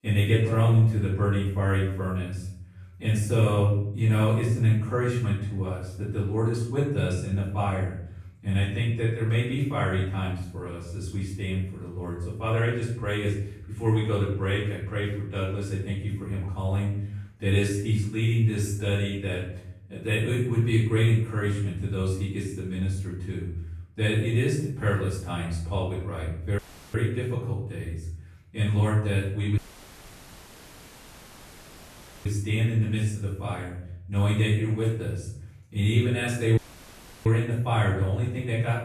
And they get thrown wow. into the burning fiery furnace, and so you know it's an encouragement to us that the Lord is with us in the fire. And I think that there may be fiery times for us as we stand for the Lord, so Father, I just pray as before we go to break, I pray for Douglas, I thank you for him calling, that is, he's leading this study that that it would be a great encouragement to those he gets the minister to, that it is the perilous times, Paul would write, very difficult days, and Lord, that we would stand in the midst of the fire, knowing that you're with us, and even as they were in the fire, the only thing that got